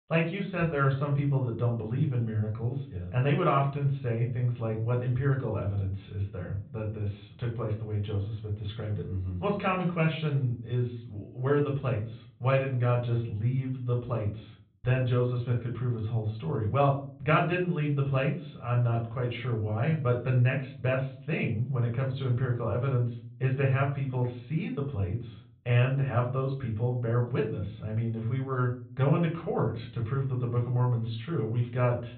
Like you said, there are some people that don't believe in miracles, and they would often say things like, What empirical evidence is there that this took place the way Joseph Smith described it? Mm -hmm. Most common question is, Where are the plates? Why didn't God just leave the plates? Then Joseph Smith could prove his whole story. Well, God didn't leave the plates. I'm not quite sure why, but the next best thing when it comes to empirical evidence is to have people see the plates and have those people bear witness. I mean, if we were. Go into court to prove that the Book of Mormon's true. We've got